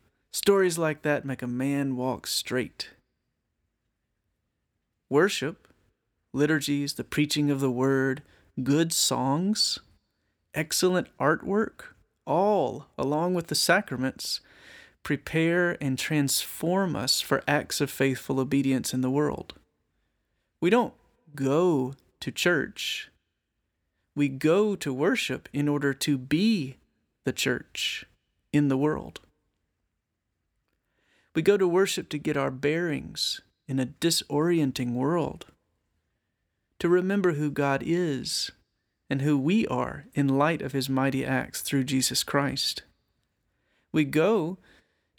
Stories like that make a man walk straight. Worship, liturgies, the preaching of the word, good songs, excellent artwork, all along with the sacraments prepare and transform us for acts of faithful obedience in the world. We don't go to church. We go to worship in order to be the church in the world. We go to worship to get our bearings in a disorienting world, to remember who God is and who we are in light of his mighty acts through Jesus Christ. We go